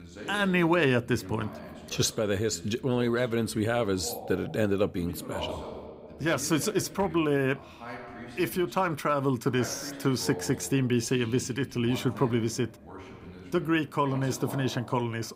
any way at this point just by the history the only evidence we have is that it ended up being special yes yeah, so it's, it's probably if you time travel to this to 616 bc and visit italy you should probably visit the greek colonies the phoenician colonies